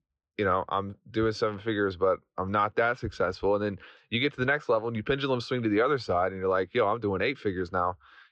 you know i'm doing seven figures but i'm not that successful and then you get to the next level and you pendulum swing to the other side and you're like yo i'm doing eight figures now